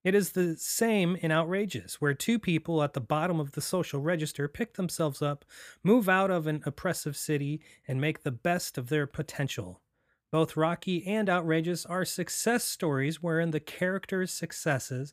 it is the same in outrageous where two people at the bottom of the social register pick themselves up move out of an oppressive city and make the best of their potential both Rocky and Outrageous are success stories wherein the characters' successes